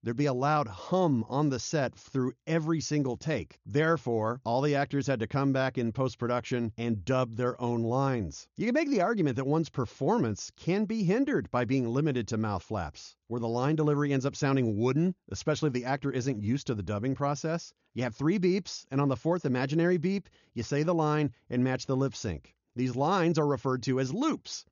There'd be a loud hum on the set through every single take. Therefore, all the actors had to come back in post production and dub their own lines. You can make the argument that one's performance can be hindered by being limited to mouth flaps, where the line delivery ends up sounding wooden, especially if the actor isn't used to the dubbing process. You have three beeps, and on the fourth imaginary beep, you say the line and match the lip sync. These lines are referred to as loops